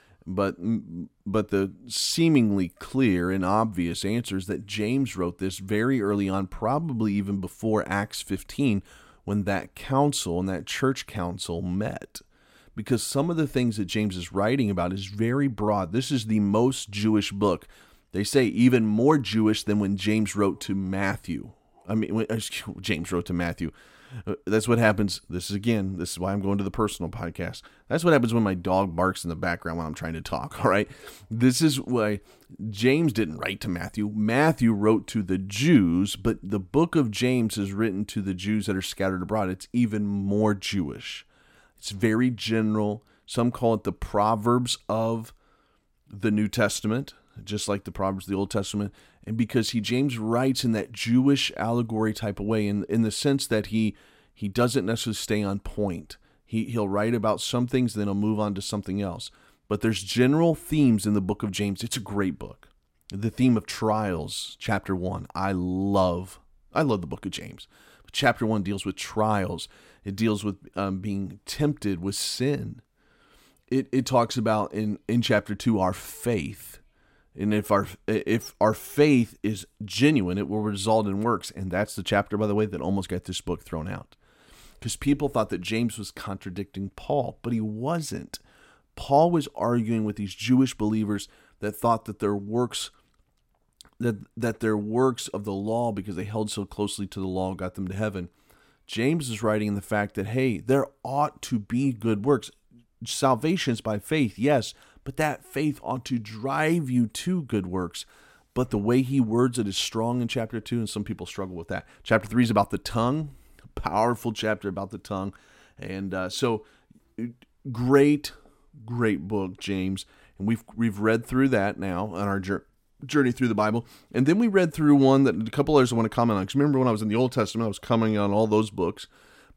But but the seemingly clear and obvious answer is that James wrote this very early on, probably even before Acts fifteen, when that council and that church council met, because some of the things that James is writing about is very broad. This is the most Jewish book. They say even more Jewish than when James wrote to Matthew. I mean, me, James wrote to Matthew. That's what happens. This is again, this is why I'm going to the personal podcast. That's what happens when my dog barks in the background while I'm trying to talk. All right. This is why James didn't write to Matthew. Matthew wrote to the Jews, but the book of James is written to the Jews that are scattered abroad. It's even more Jewish, it's very general. Some call it the Proverbs of the New Testament. Just like the proverbs, of the Old Testament, and because he James writes in that Jewish allegory type of way, in in the sense that he he doesn't necessarily stay on point. He he'll write about some things, then he'll move on to something else. But there's general themes in the book of James. It's a great book. The theme of trials, chapter one. I love I love the book of James. But chapter one deals with trials. It deals with um, being tempted with sin. It it talks about in, in chapter two our faith. And if our if our faith is genuine, it will result in works, and that's the chapter, by the way, that almost got this book thrown out, because people thought that James was contradicting Paul, but he wasn't. Paul was arguing with these Jewish believers that thought that their works, that that their works of the law, because they held so closely to the law, got them to heaven. James is writing in the fact that hey, there ought to be good works. Salvations by faith, yes. But that faith ought to drive you to good works. But the way he words it is strong in chapter two, and some people struggle with that. Chapter three is about the tongue, a powerful chapter about the tongue, and uh, so great, great book James. And we've we've read through that now on our journey through the Bible, and then we read through one that a couple others I want to comment on. Because remember when I was in the Old Testament, I was coming on all those books.